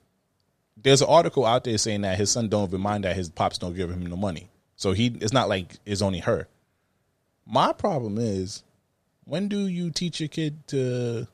there's an article out there saying that his son don't even remind that his pops don't give him no money. So he, it's not like it's only her. My problem is, when do you teach your kid to